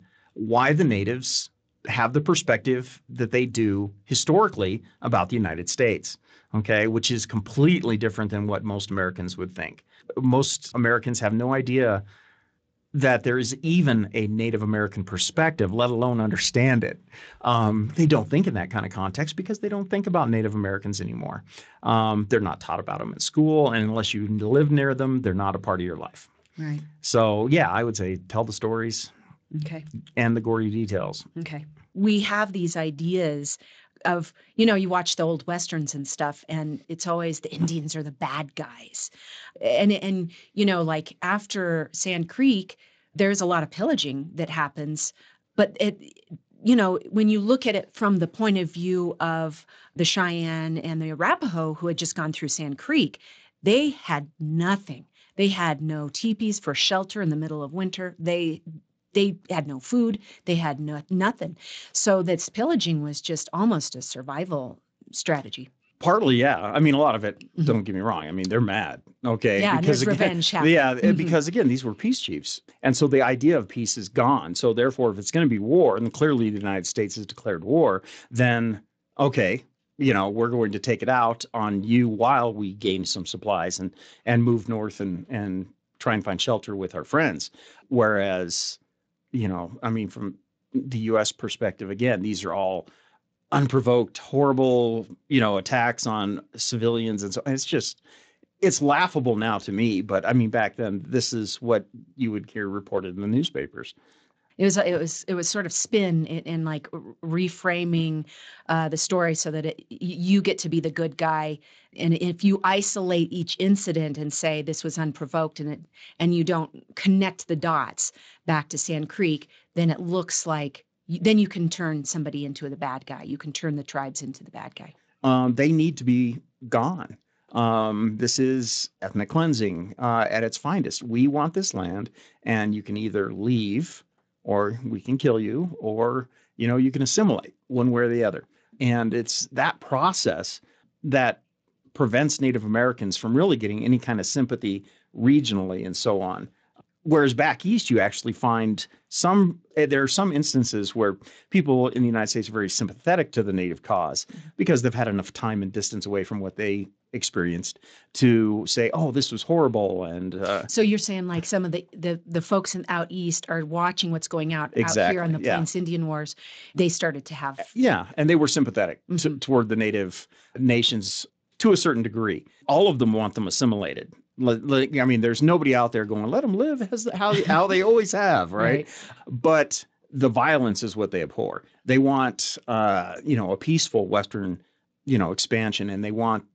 why the natives have the perspective that they do historically about the United States, okay, which is completely different than what most Americans would think. Most Americans have no idea. That there is even a Native American perspective, let alone understand it, um, they don't think in that kind of context because they don't think about Native Americans anymore. Um, they're not taught about them in school, and unless you live near them, they're not a part of your life. Right. So yeah, I would say tell the stories, okay. and the gory details. Okay, we have these ideas. Of you know, you watch the old westerns and stuff, and it's always the Indians are the bad guys, and and you know like after Sand Creek, there's a lot of pillaging that happens, but it you know when you look at it from the point of view of the Cheyenne and the Arapaho who had just gone through Sand Creek, they had nothing. They had no teepees for shelter in the middle of winter. They they had no food. They had no, nothing. So this pillaging was just almost a survival strategy. Partly, yeah. I mean, a lot of it, mm-hmm. don't get me wrong. I mean, they're mad. Okay. Yeah, because, there's again, revenge happening. Yeah, mm-hmm. because again, these were peace chiefs. And so the idea of peace is gone. So therefore, if it's going to be war, and clearly the United States has declared war, then okay, you know, we're going to take it out on you while we gain some supplies and, and move north and, and try and find shelter with our friends. Whereas... You know, I mean, from the US perspective, again, these are all unprovoked, horrible, you know, attacks on civilians. And so it's just, it's laughable now to me. But I mean, back then, this is what you would hear reported in the newspapers. It was, it was it was sort of spin in, in like reframing uh, the story so that it, you get to be the good guy. And if you isolate each incident and say this was unprovoked, and it, and you don't connect the dots back to Sand Creek, then it looks like you, then you can turn somebody into the bad guy. You can turn the tribes into the bad guy. Um, they need to be gone. Um, this is ethnic cleansing uh, at its finest. We want this land, and you can either leave or we can kill you or you know you can assimilate one way or the other and it's that process that prevents native americans from really getting any kind of sympathy regionally and so on Whereas back east, you actually find some, there are some instances where people in the United States are very sympathetic to the native cause mm-hmm. because they've had enough time and distance away from what they experienced to say, oh, this was horrible. And uh, so you're saying like some of the, the, the folks in out east are watching what's going out, exactly, out here on the Plains yeah. Indian Wars. They started to have. Yeah. And they were sympathetic mm-hmm. to, toward the native nations to a certain degree. All of them want them assimilated. Let, let, I mean, there's nobody out there going, "Let them live," as the, how, how they always have, right? right? But the violence is what they abhor. They want, uh, you know, a peaceful Western, you know, expansion, and they want